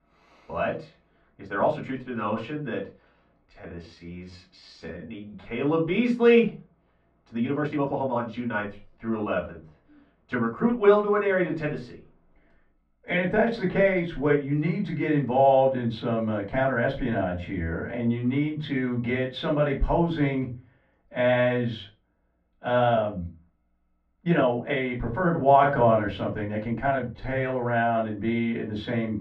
But is there also truth to the notion that? Tennessee's sending Caleb Beasley to the University of Oklahoma on June 9th through 11th to recruit will an area to Tennessee and if that's the case what you need to get involved in some uh, counter espionage here and you need to get somebody posing as um you know a preferred walk-on or something that can kind of tail around and be in the same